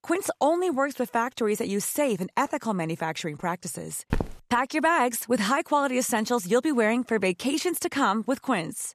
Quince only works with factories that use safe and ethical manufacturing practices pack your bags with high quality essentials you'll be wearing for vacations to come with quince